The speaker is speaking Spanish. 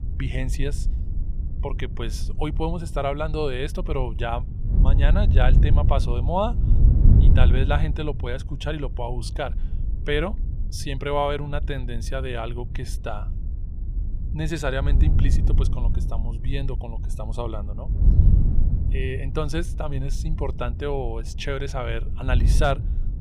vigencias porque pues hoy podemos estar hablando de esto, pero ya mañana ya el tema pasó de moda y tal vez la gente lo pueda escuchar y lo pueda buscar. Pero siempre va a haber una tendencia de algo que está necesariamente implícito pues, con lo que estamos viendo, con lo que estamos hablando, ¿no? Eh, entonces también es importante o es chévere saber analizar